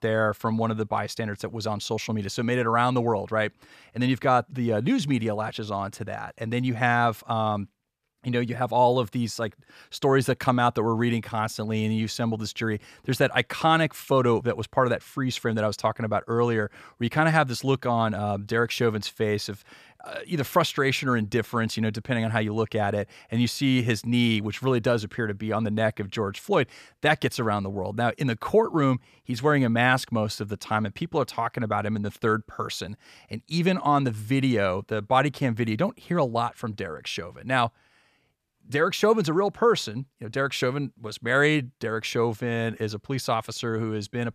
there from one of the bystanders that was on social media, so it made it around the world, right? And then you've got the uh, news media latches on to that. And then you have, um, you know, you have all of these like stories that come out that we're reading constantly, and you assemble this jury. There's that iconic photo that was part of that freeze frame that I was talking about earlier, where you kind of have this look on um, Derek Chauvin's face of uh, either frustration or indifference, you know, depending on how you look at it. And you see his knee, which really does appear to be on the neck of George Floyd. That gets around the world. Now, in the courtroom, he's wearing a mask most of the time, and people are talking about him in the third person. And even on the video, the body cam video, you don't hear a lot from Derek Chauvin. Now, Derek Chauvin's a real person. You know, Derek Chauvin was married. Derek Chauvin is a police officer who has been a